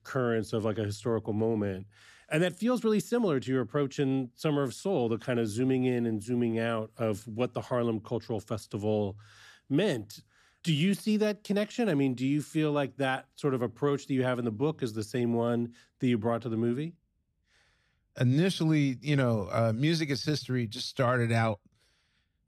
currents of like a historical moment. And that feels really similar to your approach in Summer of Soul, the kind of zooming in and zooming out of what the Harlem Cultural Festival meant. Do you see that connection? I mean, do you feel like that sort of approach that you have in the book is the same one that you brought to the movie? Initially, you know, uh, Music is History just started out.